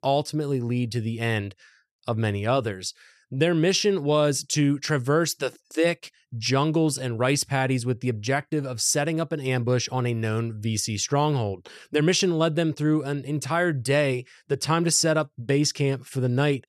ultimately lead to the end of many others their mission was to traverse the thick jungles and rice paddies with the objective of setting up an ambush on a known VC stronghold. Their mission led them through an entire day. The time to set up base camp for the night